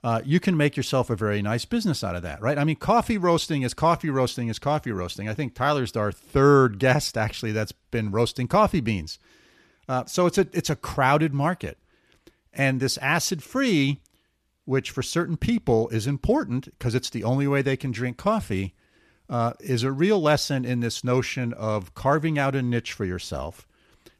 uh, you can make yourself a very nice business out of that, right? I mean, coffee roasting is coffee roasting is coffee roasting. I think Tyler's our third guest actually that's been roasting coffee beans. Uh, so, it's a, it's a crowded market. And this acid-free, which for certain people is important because it's the only way they can drink coffee, uh, is a real lesson in this notion of carving out a niche for yourself,